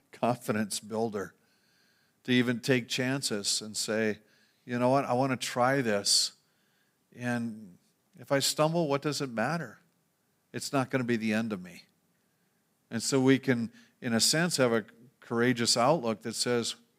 confidence builder. To even take chances and say, you know what, I want to try this. And if I stumble, what does it matter? It's not going to be the end of me. And so we can, in a sense, have a courageous outlook that says,